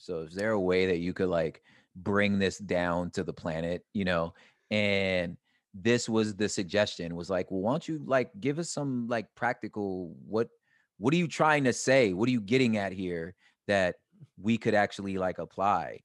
So is there a way that you could like bring this down to the planet? You know. And this was the suggestion was like, well, why don't you like give us some like practical what what are you trying to say? What are you getting at here that we could actually like apply